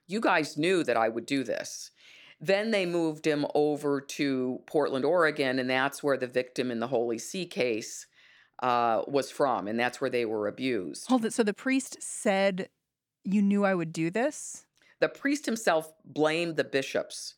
You guys knew that I would do this. Then they moved him over to Portland, Oregon, and that's where the victim in the Holy See case uh, was from, and that's where they were abused. Hold it. So the priest said, You knew I would do this? The priest himself blamed the bishops